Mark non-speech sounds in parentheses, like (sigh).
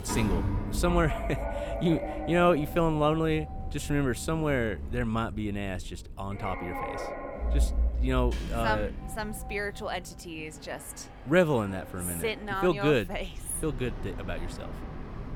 single somewhere. (laughs) you, you know, you feeling lonely? Just remember, somewhere there might be an ass just on top of your face. Just, you know, uh, some, some spiritual entity is just revel in that for a minute. Sitting on feel your good. Face. Feel good about yourself